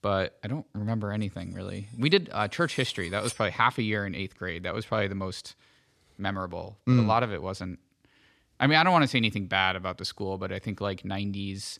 but i don't remember anything really we did uh, church history that was probably half a year in eighth grade that was probably the most memorable but mm. a lot of it wasn't i mean i don't want to say anything bad about the school but i think like 90s